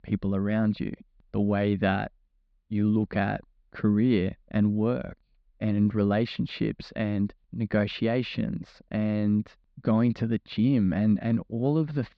people around you, the way that you look at career and work and relationships and negotiations and going to the gym and, and all of the